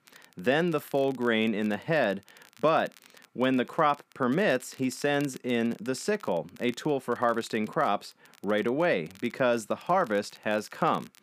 then the full grain in the head. But when the crop permits, he sends in the sickle, a tool for harvesting crops, right away, because the harvest has come.